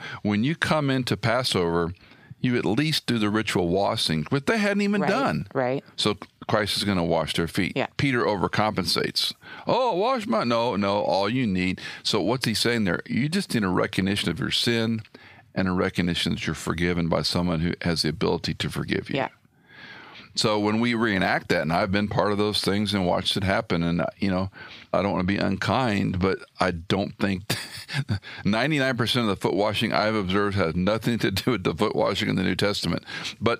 when you come into Passover, you at least do the ritual washing, which they hadn't even right, done. Right. So Christ is going to wash their feet. Yeah. Peter overcompensates. Oh, wash my no, no. All you need. So what's he saying there? You just need a recognition of your sin and a recognition that you're forgiven by someone who has the ability to forgive you yeah so when we reenact that and i've been part of those things and watched it happen and you know i don't want to be unkind but i don't think t- 99% of the foot washing i've observed has nothing to do with the foot washing in the new testament but